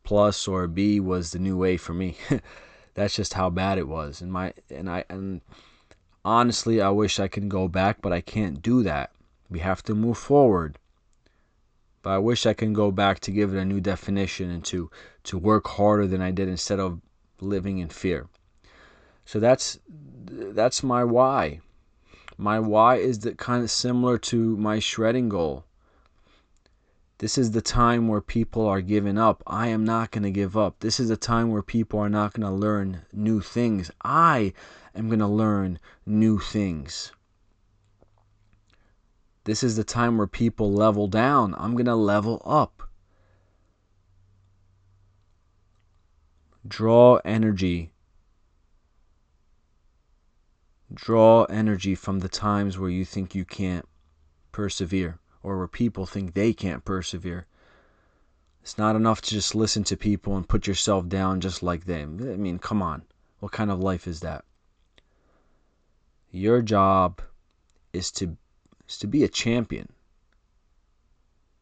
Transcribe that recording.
plus or a b was the new way for me that's just how bad it was and my and i and honestly i wish i could go back but i can't do that we have to move forward but i wish i could go back to give it a new definition and to to work harder than i did instead of living in fear so that's that's my why my why is the, kind of similar to my shredding goal. This is the time where people are giving up. I am not going to give up. This is the time where people are not going to learn new things. I am going to learn new things. This is the time where people level down. I'm going to level up. Draw energy draw energy from the times where you think you can't persevere or where people think they can't persevere it's not enough to just listen to people and put yourself down just like them i mean come on what kind of life is that your job is to is to be a champion